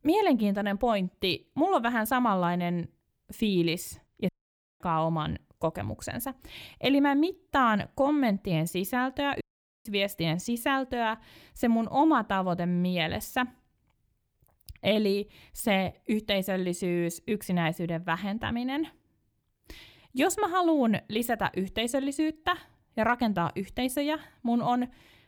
mielenkiintoinen pointti, mulla on vähän samanlainen fiilis, ja jakaa oman kokemuksensa. Eli mä mittaan kommenttien sisältöä, yksityisviestien sisältöä, se mun oma tavoite mielessä, eli se yhteisöllisyys, yksinäisyyden vähentäminen, jos mä haluan lisätä yhteisöllisyyttä ja rakentaa yhteisöjä, mun on